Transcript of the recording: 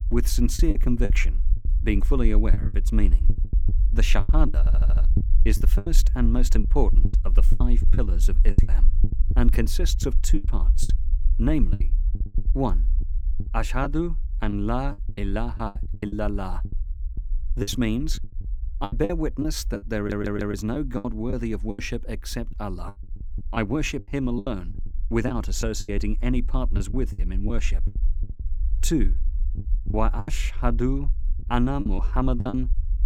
with sincere conviction, being fully aware of its meaning. The Shahada is the first and most important of the five pillars of Islam, and consists of two parts, namely, one, Ashadu and La Ilaha Illallah. This means, I bear witness that there is no god worthy of worship except Allah. I worship him alone, without associating any partners with him in worship. 2. Wa ashhadu anna Muhammadan